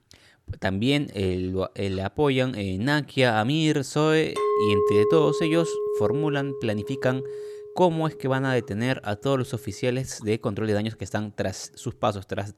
también eh, lo, eh, le apoyan eh, Nakia, Amir, Zoe y entre todos ellos formulan, planifican cómo es que van a detener a todos los oficiales de control de daños que están tras sus pasos, tras